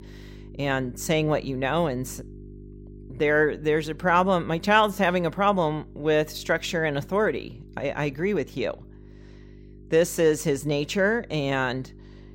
and saying what you know. And there, there's a problem. My child's having a problem with structure and authority. I, I agree with you. This is his nature, and